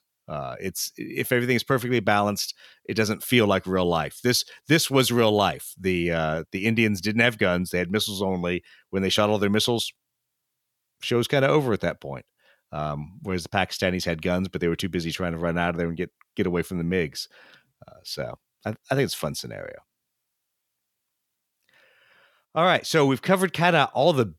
Uh, it's if everything is perfectly balanced, it doesn't feel like real life. This this was real life. The uh, the Indians didn't have guns; they had missiles only. When they shot all their missiles, show's kind of over at that point. Um, whereas the Pakistanis had guns, but they were too busy trying to run out of there and get get away from the MIGs. Uh, so I, I think it's a fun scenario. All right, so we've covered kind of all the